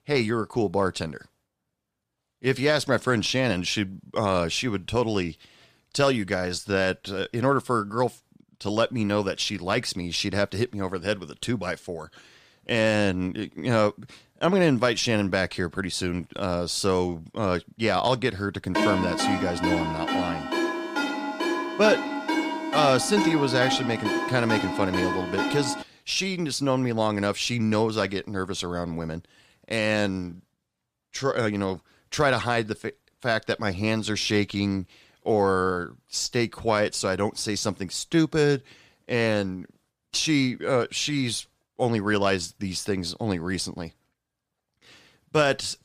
hey, you're a cool bartender. If you ask my friend Shannon, she, uh, she would totally tell you guys that uh, in order for a girl to let me know that she likes me, she'd have to hit me over the head with a two-by-four. And you know, I'm going to invite Shannon back here pretty soon. Uh, so uh, yeah, I'll get her to confirm that so you guys know I'm not lying. But uh, Cynthia was actually making kind of making fun of me a little bit because she just known me long enough. She knows I get nervous around women, and try, uh, you know, try to hide the f- fact that my hands are shaking or stay quiet so I don't say something stupid. And she uh, she's only realized these things only recently but